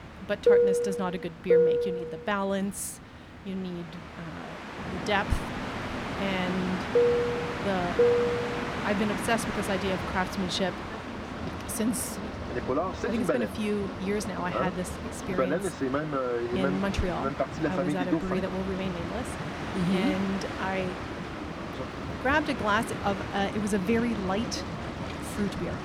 but tartness does not a good beer make you need the balance you need uh, the depth and the i've been obsessed with this idea of craftsmanship since i think it's been a few years now i had this experience in montreal i was at a brewery that will remain nameless mm-hmm. and i Grabbed a glass of uh, it was a very light fruit beer.